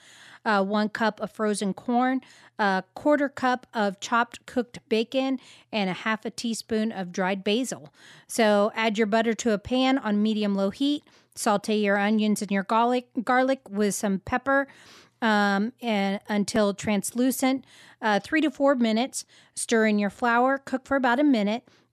uh, one cup of frozen corn, a quarter cup of chopped cooked bacon, and a half a teaspoon of dried basil. So add your butter to a pan on medium low heat, saute your onions and your garlic, garlic with some pepper um, and, until translucent, uh, three to four minutes. Stir in your flour, cook for about a minute